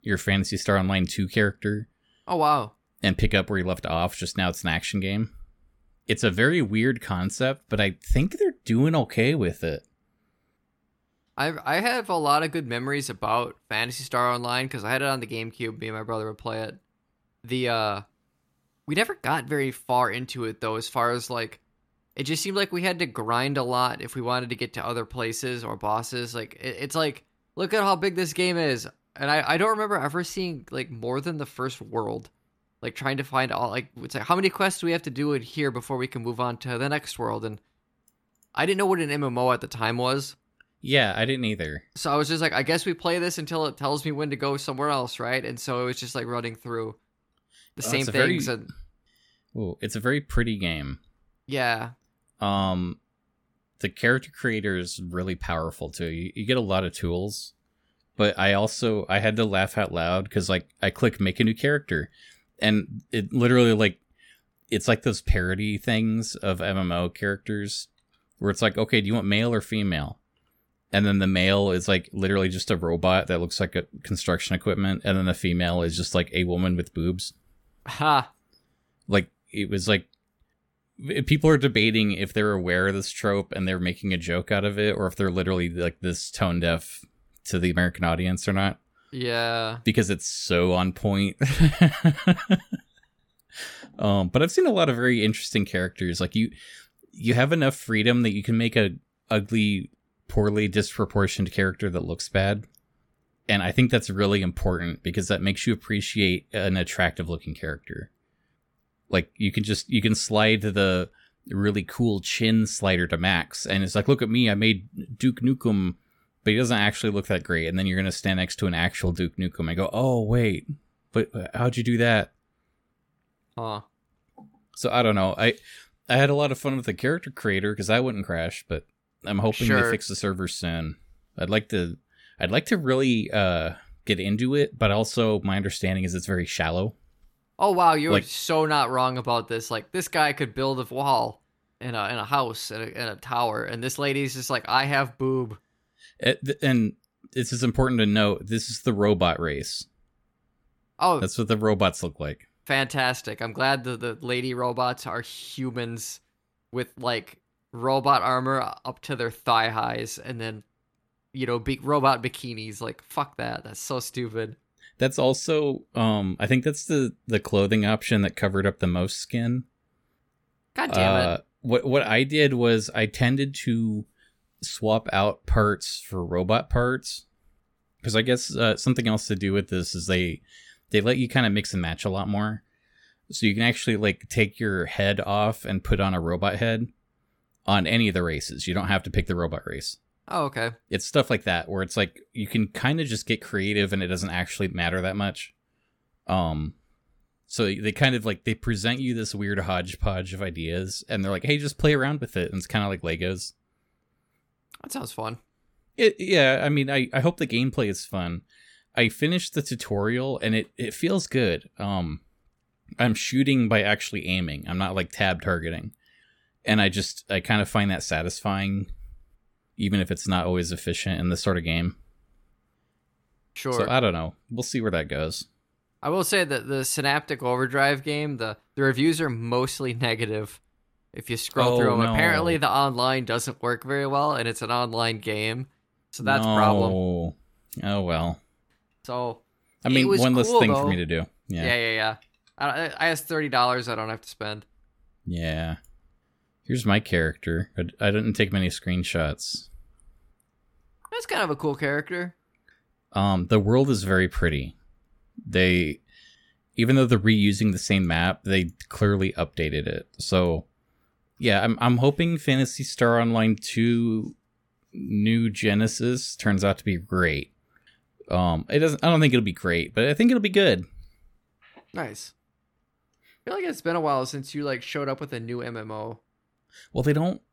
your fantasy star online 2 character oh wow and pick up where you left off just now it's an action game it's a very weird concept but i think they're doing okay with it I've, i have a lot of good memories about fantasy star online because i had it on the gamecube me and my brother would play it The uh, we never got very far into it though as far as like it just seemed like we had to grind a lot if we wanted to get to other places or bosses like it, it's like look at how big this game is and i, I don't remember ever seeing like more than the first world like trying to find all like, it's like how many quests do we have to do it here before we can move on to the next world and i didn't know what an mmo at the time was yeah i didn't either so i was just like i guess we play this until it tells me when to go somewhere else right and so it was just like running through the oh, same things very... and oh it's a very pretty game yeah um the character creator is really powerful too you get a lot of tools but i also i had to laugh out loud because like i click make a new character and it literally like it's like those parody things of mmo characters where it's like okay do you want male or female and then the male is like literally just a robot that looks like a construction equipment and then the female is just like a woman with boobs ha like it was like people are debating if they're aware of this trope and they're making a joke out of it or if they're literally like this tone deaf to the american audience or not yeah, because it's so on point. um, but I've seen a lot of very interesting characters. Like you, you have enough freedom that you can make a ugly, poorly disproportioned character that looks bad. And I think that's really important because that makes you appreciate an attractive looking character. Like you can just you can slide the really cool chin slider to max, and it's like, look at me! I made Duke Nukem. But he doesn't actually look that great and then you're gonna stand next to an actual Duke Nukem and go oh wait but how'd you do that huh. so I don't know I I had a lot of fun with the character creator because I wouldn't crash but I'm hoping sure. they fix the server soon I'd like to I'd like to really uh get into it but also my understanding is it's very shallow oh wow you're like, so not wrong about this like this guy could build a wall in a in a house in a, in a tower and this lady's just like I have boob and this is important to note this is the robot race oh that's what the robots look like fantastic i'm glad the, the lady robots are humans with like robot armor up to their thigh highs and then you know be robot bikinis like fuck that that's so stupid that's also um i think that's the the clothing option that covered up the most skin god damn uh, it what what i did was i tended to swap out parts for robot parts because i guess uh, something else to do with this is they they let you kind of mix and match a lot more so you can actually like take your head off and put on a robot head on any of the races you don't have to pick the robot race oh okay it's stuff like that where it's like you can kind of just get creative and it doesn't actually matter that much um so they kind of like they present you this weird hodgepodge of ideas and they're like hey just play around with it and it's kind of like legos that sounds fun. It, yeah, I mean, I, I hope the gameplay is fun. I finished the tutorial and it, it feels good. Um, I'm shooting by actually aiming. I'm not like tab targeting, and I just I kind of find that satisfying, even if it's not always efficient in this sort of game. Sure. So I don't know. We'll see where that goes. I will say that the Synaptic Overdrive game the the reviews are mostly negative. If you scroll oh, through them, no. apparently the online doesn't work very well, and it's an online game, so that's no. a problem. Oh well. So, I mean, was one less cool, thing for me to do. Yeah, yeah, yeah. yeah. I I have thirty dollars. I don't have to spend. Yeah, here's my character. I, I didn't take many screenshots. That's kind of a cool character. Um, the world is very pretty. They, even though they're reusing the same map, they clearly updated it. So. Yeah, I'm, I'm hoping Fantasy Star Online 2 New Genesis turns out to be great. Um, it doesn't I don't think it'll be great, but I think it'll be good. Nice. I feel like it's been a while since you like showed up with a new MMO. Well, they don't